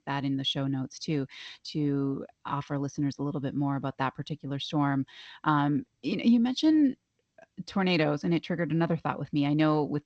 that in the show notes too to offer listeners a little bit more about that particular storm. Um, you know, you mentioned. Tornadoes and it triggered another thought with me. I know